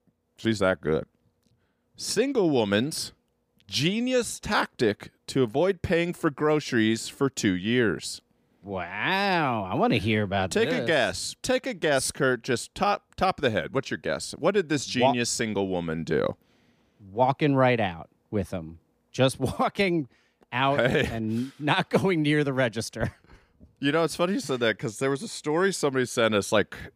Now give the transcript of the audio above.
She's that good. Single woman's genius tactic to avoid paying for groceries for two years wow i want to hear about that take this. a guess take a guess kurt just top top of the head what's your guess what did this genius Walk- single woman do walking right out with them just walking out hey. and not going near the register you know it's funny you said that because there was a story somebody sent us like